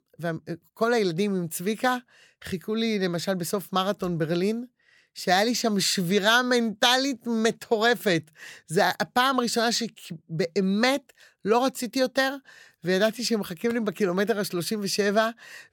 כל הילדים עם צביקה חיכו לי, למשל בסוף מרתון ברלין, שהיה לי שם שבירה מנטלית מטורפת. זו הפעם הראשונה שבאמת לא רציתי יותר, וידעתי שהם מחכים לי בקילומטר ה-37,